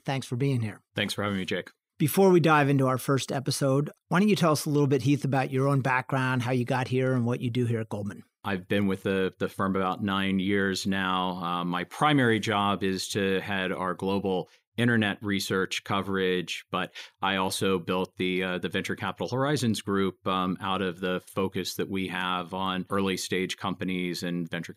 thanks for being here. Thanks for having me, Jake. Before we dive into our first episode, why don't you tell us a little bit, Heath, about your own background, how you got here, and what you do here at Goldman? I've been with the, the firm about nine years now. Uh, my primary job is to head our global internet research coverage, but I also built the, uh, the Venture Capital Horizons group um, out of the focus that we have on early stage companies and